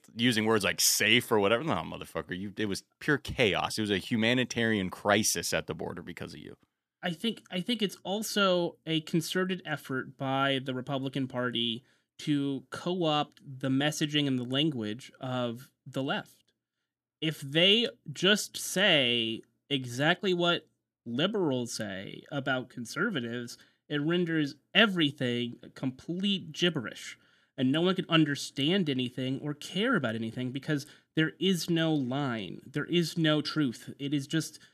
using words like safe or whatever. No, motherfucker, you, it was pure chaos. It was a humanitarian crisis at the border because of you. I think I think it's also a concerted effort by the Republican Party to co-opt the messaging and the language of the left. If they just say exactly what liberals say about conservatives, it renders everything complete gibberish. And no one can understand anything or care about anything because there is no line, there is no truth. It is just